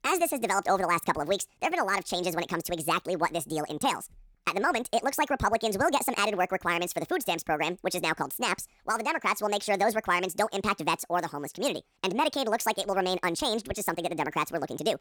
As this has developed over the last couple of weeks, there have been a lot of changes when it comes to exactly what this deal entails. At the moment, it looks like Republicans will get some added work requirements for the food stamps program, which is now called SNAPs, while the Democrats will make sure those requirements don't impact vets or the homeless community. And Medicaid looks like it will remain unchanged, which is something that the Democrats were looking to do.